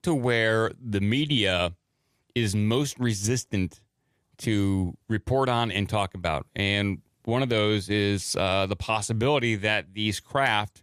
to where the media is most resistant to report on and talk about and one of those is uh, the possibility that these craft